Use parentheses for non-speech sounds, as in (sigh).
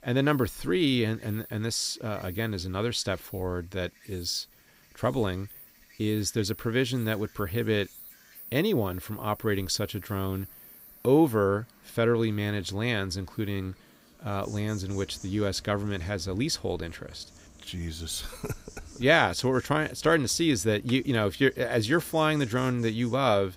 And then number three, and, and, and this uh, again is another step forward that is troubling, is there's a provision that would prohibit anyone from operating such a drone over federally managed lands including uh, lands in which the US government has a leasehold interest Jesus (laughs) yeah so what we're trying starting to see is that you you know if you're as you're flying the drone that you love